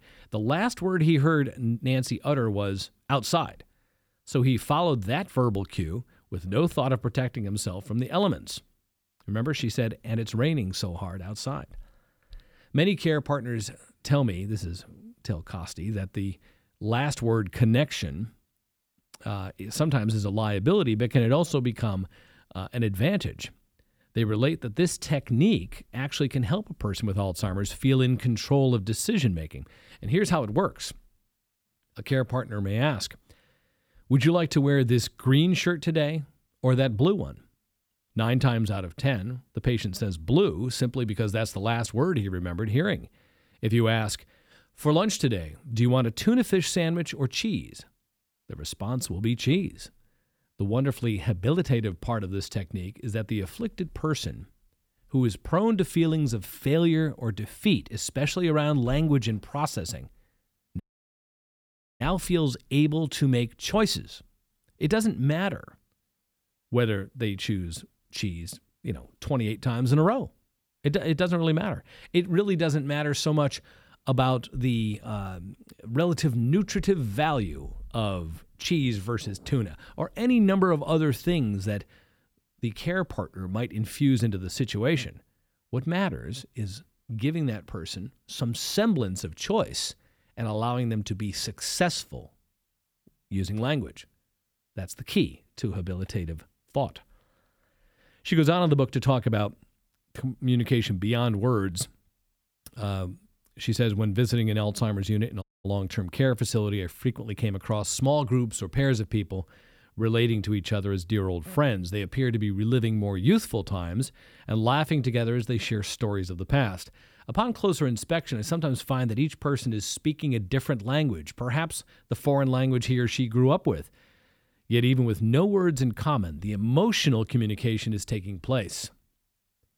The last word he heard Nancy utter was "outside," so he followed that verbal cue with no thought of protecting himself from the elements. Remember, she said, "And it's raining so hard outside." Many care partners tell me this is tell Costi that the last word connection uh, sometimes is a liability, but can it also become? Uh, an advantage. They relate that this technique actually can help a person with Alzheimer's feel in control of decision making. And here's how it works a care partner may ask, Would you like to wear this green shirt today or that blue one? Nine times out of ten, the patient says blue simply because that's the last word he remembered hearing. If you ask, For lunch today, do you want a tuna fish sandwich or cheese? The response will be cheese. The wonderfully habilitative part of this technique is that the afflicted person who is prone to feelings of failure or defeat, especially around language and processing, now feels able to make choices. It doesn't matter whether they choose cheese, you know, 28 times in a row. It, it doesn't really matter. It really doesn't matter so much about the uh, relative nutritive value. Of cheese versus tuna, or any number of other things that the care partner might infuse into the situation. What matters is giving that person some semblance of choice and allowing them to be successful using language. That's the key to habilitative thought. She goes on in the book to talk about communication beyond words. Uh, she says, when visiting an Alzheimer's unit in a long term care facility, I frequently came across small groups or pairs of people relating to each other as dear old friends. They appear to be reliving more youthful times and laughing together as they share stories of the past. Upon closer inspection, I sometimes find that each person is speaking a different language, perhaps the foreign language he or she grew up with. Yet, even with no words in common, the emotional communication is taking place.